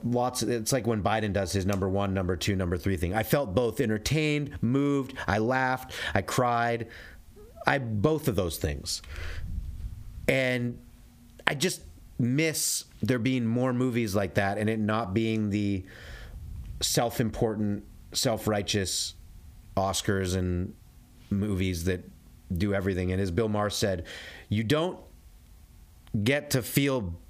lots. Of, it's like when Biden does his number one, number two, number three thing. I felt both entertained, moved. I laughed. I cried. I both of those things. And. I just miss there being more movies like that and it not being the self important, self righteous Oscars and movies that do everything. And as Bill Maher said, you don't get to feel